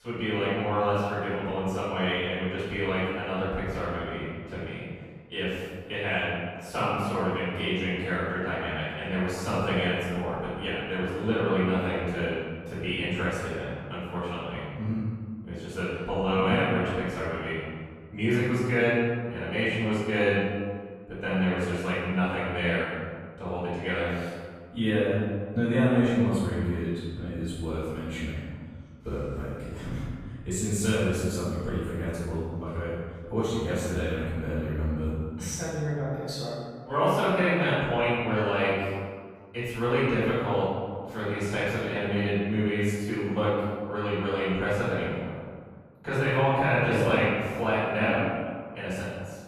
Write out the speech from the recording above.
would be like more or less forgivable in some way and it would just be like another pixar movie to me if it had some sort of engaging character dynamic and there was something at its core but yeah there was literally nothing to to be interested in unfortunately mm-hmm. it was just a below mm-hmm. average pixar movie music was good Animation was good, but then there was just like nothing there to hold it together. Yeah, no, the animation was very good and it is worth mentioning, but like it's in service of something pretty forgettable. Like I, I watched it yesterday and I can barely remember. Sad to hear about Pixar. We're also hitting that point where like it's really difficult for these types of animated movies to look really, really impressive anymore because they've all kind of just yeah. like flattened out. Yeah. In a